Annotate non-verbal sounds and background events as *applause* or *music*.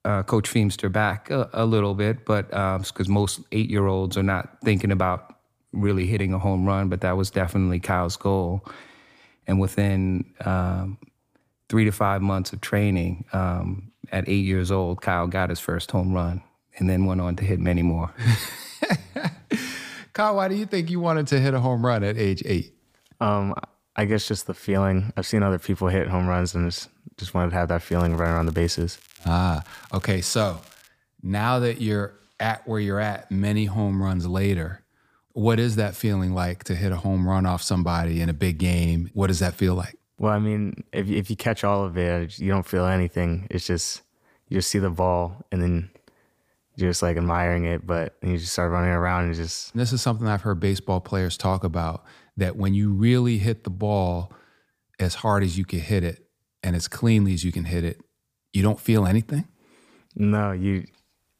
uh, Coach Feemster back a, a little bit, but because uh, most eight-year-olds are not thinking about really hitting a home run, but that was definitely Kyle's goal. And within uh, three to five months of training, um, at eight years old, Kyle got his first home run, and then went on to hit many more. *laughs* *laughs* Kyle, why do you think you wanted to hit a home run at age eight? Um, I guess just the feeling. I've seen other people hit home runs, and just, just wanted to have that feeling of running around the bases. Ah, okay. So now that you're at where you're at many home runs later, what is that feeling like to hit a home run off somebody in a big game? What does that feel like? Well, I mean, if, if you catch all of it, you don't feel anything. It's just, you just see the ball and then you're just like admiring it. But you just start running around and just. And this is something I've heard baseball players talk about that when you really hit the ball as hard as you can hit it and as cleanly as you can hit it, you don't feel anything. No, you